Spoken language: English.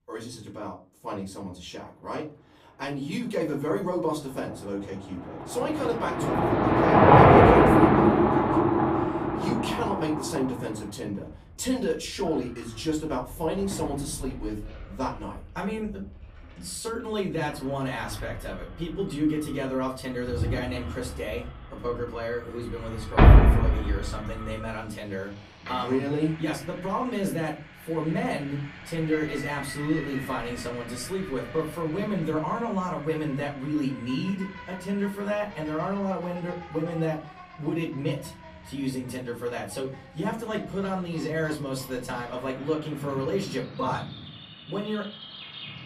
or is this about finding someone to shag? Right. And you gave a very robust defense of OKCupid. Okay so I kind of backed off. I thought, OK, maybe you can find love on OKCupid. Okay you cannot make the same defense of Tinder. Tinder surely is just about finding someone to sleep with that night. I mean, certainly that's one aspect of it. People do get together off Tinder. There's a guy named Chris Day a poker player who's been with his girlfriend for like a year or something, they met on Tinder. Um, really? Yes, the problem is that for men, Tinder is absolutely finding someone to sleep with, but for women, there aren't a lot of women that really need a Tinder for that, and there aren't a lot of women that would admit to using Tinder for that. So, you have to like put on these airs most of the time of like looking for a relationship. But when you're